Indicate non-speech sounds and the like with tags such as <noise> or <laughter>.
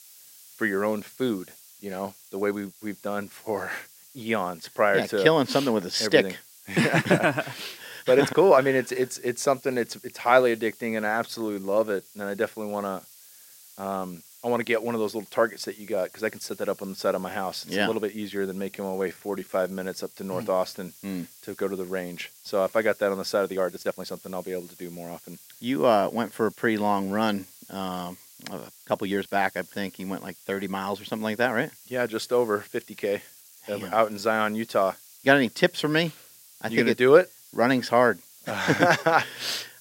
for your own food you know, the way we we've done for eons prior yeah, to killing <laughs> something with a stick, <laughs> but it's cool. I mean, it's, it's, it's something it's, it's highly addicting and I absolutely love it. And I definitely want to, um, I want to get one of those little targets that you got. Cause I can set that up on the side of my house. It's yeah. a little bit easier than making my way 45 minutes up to North mm-hmm. Austin mm-hmm. to go to the range. So if I got that on the side of the yard, that's definitely something I'll be able to do more often. You, uh, went for a pretty long run, um, uh a couple of years back i think he went like 30 miles or something like that right yeah just over 50k Damn. out in zion utah you got any tips for me i you think i do it running's hard <laughs>